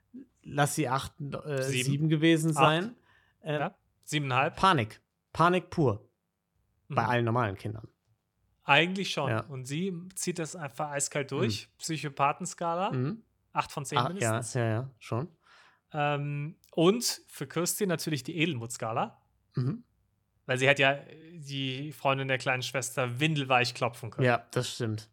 Lass sie acht, äh, sieben. sieben gewesen sein. Äh, äh, ja. Siebeneinhalb. Panik. Panik pur. Mhm. Bei allen normalen Kindern. Eigentlich schon. Ja. Und sie zieht das einfach eiskalt durch. Mhm. Psychopathenskala. Mhm. Acht von zehn ah, mindestens. Ja, ja, ja. schon. Ähm, und für Kirstin natürlich die Edelmutskala. Mhm. Weil sie hätte ja die Freundin der kleinen Schwester windelweich klopfen können. Ja, das stimmt.